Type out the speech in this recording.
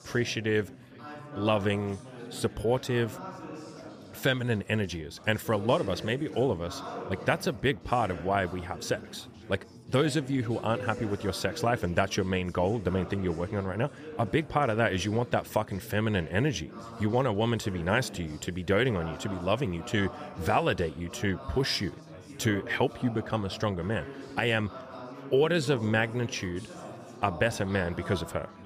loving, supportive Feminine energy is. And for a lot of us, maybe all of us, like that's a big part of why we have sex. Like those of you who aren't happy with your sex life and that's your main goal, the main thing you're working on right now, a big part of that is you want that fucking feminine energy. You want a woman to be nice to you, to be doting on you, to be loving you, to validate you, to push you, to help you become a stronger man. I am orders of magnitude a better man because of her.